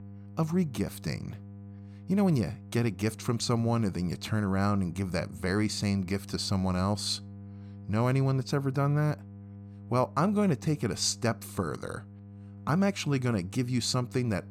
of regifting. You know when you get a gift from someone and then you turn around and give that very same gift to someone else? Know anyone that's ever done that? Well, I'm going to take it a step further. I'm actually going to give you something that